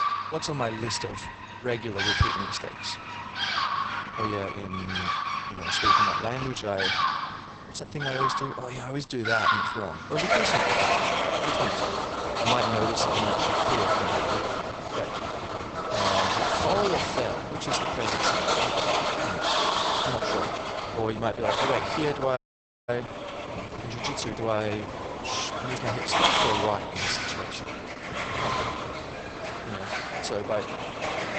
What's on my list of regular repeating mistakes? Oh yeah, in you know speaking that language, I. What's that thing I always do? Oh yeah, I always do that, and it's wrong. Or is it this, and it's wrong? Wait, which one is it? You might notice that you're not actually clear on that. You're like, wait, uh, is it fall or fell? Which is the present simple? Oh, hmm, I'm not sure. Or you might be like, oh wait, here do I? In jiu-jitsu, do I? Move my hips left or right in this situation, huh? You know, so by